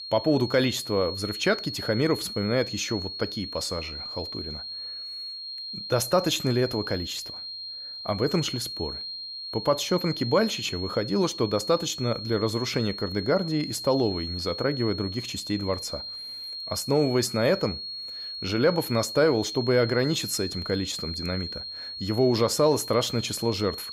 По поводу количества взрывчатки Тихомиров вспоминает еще вот такие пассажи Халтурина. Достаточно ли этого количества? Об этом шли споры. По подсчетам Кибальчича выходило, что достаточно для разрушения кардегардии и столовой, не затрагивая других частей дворца. Основываясь на этом, Желябов настаивал, чтобы и ограничиться этим количеством динамита. Его ужасало страшное число жертв,